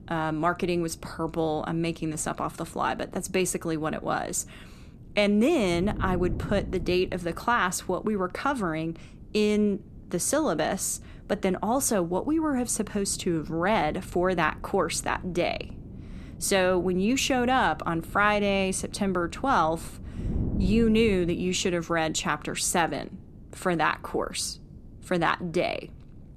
uh, marketing was purple. I'm making this up off the fly, but that's basically what it was. And then I would put the date of the class, what we were covering in the syllabus, but then also what we were have supposed to have read for that course that day. So when you showed up on Friday, September 12th, you knew that you should have read chapter seven for that course for that day.